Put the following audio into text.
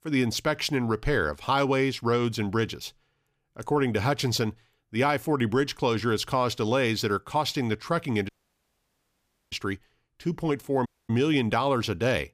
for the inspection and repair of highways, roads, and bridges. According to Hutchinson, the I 40 bridge closure has caused delays that are costing the trucking industry $2.4 million a day.